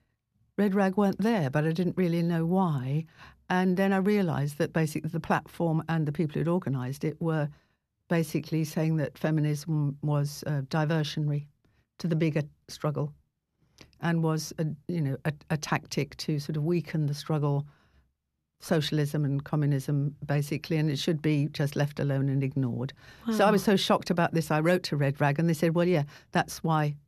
Red Rag weren't there, but I didn't really know why. And then I realized that basically the platform and the people who'd organized it were basically saying that feminism was uh, diversionary to the bigger struggle and was a, you know a, a tactic to sort of weaken the struggle socialism and communism basically and it should be just left alone and ignored wow. so i was so shocked about this i wrote to red rag and they said well yeah that's why